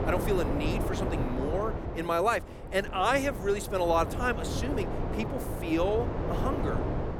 I don't feel a need for something more in my life. And I have really spent a lot of time assuming people feel a hunger.